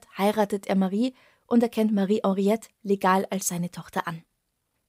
heiratet er Marie und erkennt Marie Henriette legal als seine Tochter an.